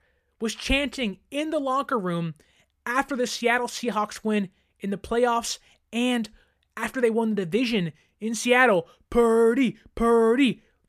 was chanting in the locker room after the Seattle Seahawks win in the playoffs and after they won the division in Seattle, Purdy, Purdy.